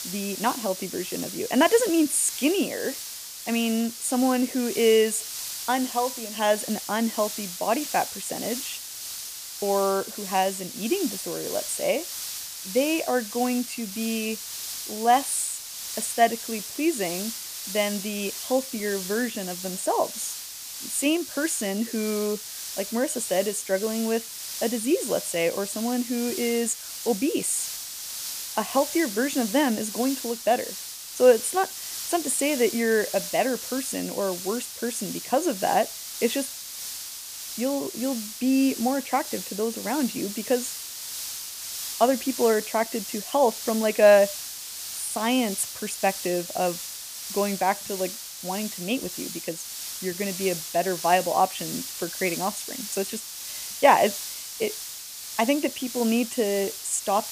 the not healthy version of you and that doesn't mean skinnier i mean someone who is Unhealthy and has an unhealthy body fat percentage, or who has an eating disorder, let's say, they are going to be less aesthetically pleasing than the healthier version of themselves. The same person who, like Marissa said, is struggling with a disease, let's say, or someone who is obese, a healthier version of them is going to look better so it's not it's not to say that you're a better person or a worse person because of that it's just you'll you'll be more attractive to those around you because other people are attracted to health from like a science perspective of going back to like wanting to mate with you because you're going to be a better viable option for creating offspring so it's just yeah it, it i think that people need to stop